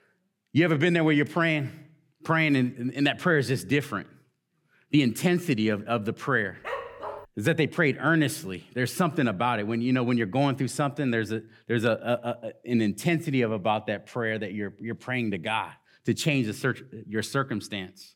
You ever been there where you're praying? Praying, and and that prayer is just different. The intensity of of the prayer is that they prayed earnestly there's something about it when, you know, when you're going through something there's, a, there's a, a, an intensity of about that prayer that you're, you're praying to god to change the, your circumstance